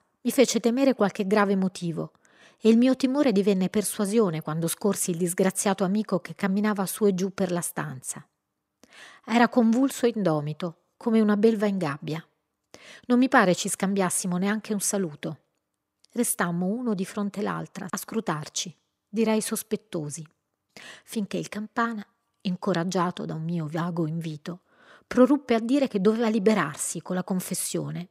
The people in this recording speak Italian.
mi fece temere qualche grave motivo, e il mio timore divenne persuasione, quando scorsi il disgraziato amico che camminava su e giù per la stanza. Era convulso e indomito, come una belva in gabbia. Non mi pare ci scambiassimo neanche un saluto. Restammo uno di fronte l'altra, a scrutarci, direi sospettosi, finché il campana, incoraggiato da un mio vago invito, proruppe a dire che doveva liberarsi con la confessione